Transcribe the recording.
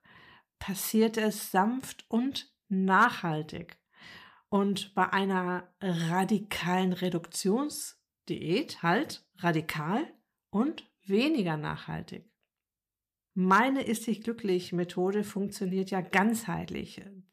passiert es sanft und nachhaltig. Und bei einer radikalen Reduktionsdiät halt radikal und weniger nachhaltig. Meine ist sich glücklich Methode funktioniert ja ganzheitlich.